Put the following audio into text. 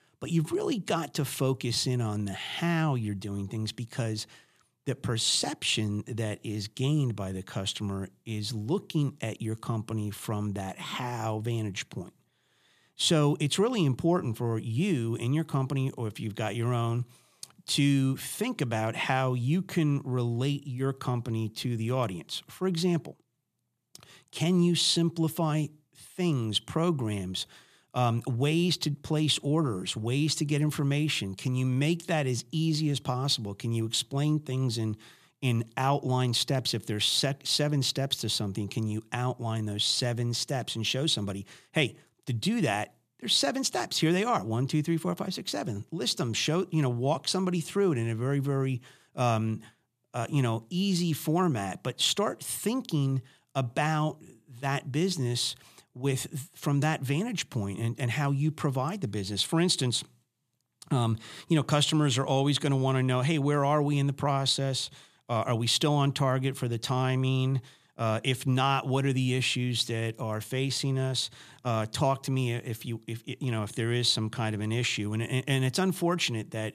but you've really got to focus in on the how you're doing things because the perception that is gained by the customer is looking at your company from that how vantage point so it's really important for you in your company or if you've got your own to think about how you can relate your company to the audience for example can you simplify things programs um, ways to place orders, ways to get information. Can you make that as easy as possible? Can you explain things in in outline steps? If there's sec- seven steps to something, can you outline those seven steps and show somebody? Hey, to do that, there's seven steps. Here they are: one, two, three, four, five, six, seven. List them. Show you know, walk somebody through it in a very very um, uh, you know easy format. But start thinking about that business with from that vantage point and, and how you provide the business for instance um, you know, customers are always going to want to know hey where are we in the process uh, are we still on target for the timing uh, if not what are the issues that are facing us uh, talk to me if you if you know if there is some kind of an issue and, and, and it's unfortunate that